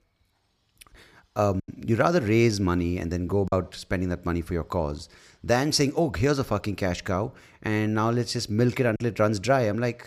um, you'd rather raise money and then go about spending that money for your cause than saying oh here's a fucking cash cow and now let's just milk it until it runs dry i'm like